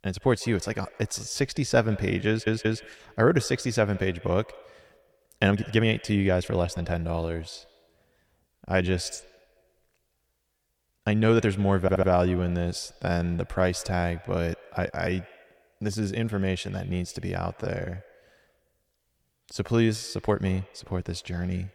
and it supports you. It's like a, it's a 67 pages. I wrote a 67-page book and I'm g- giving it to you guys for less than $10. I just I know that there's more value in this than the price tag, but I I this is information that needs to be out there. So, please support me, support this journey.